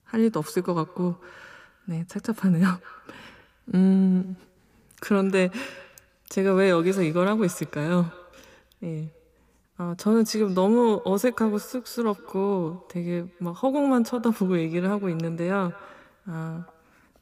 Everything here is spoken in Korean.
할 일도 없을 것 같고, 네, 착잡하네요. 음, 그런데. 제가 왜 여기서 이걸 하고 있을까요? 예. 네. 어, 저는 지금 너무 어색하고 쑥스럽고 되게 막 허공만 쳐다보고 얘기를 하고 있는데요. 아,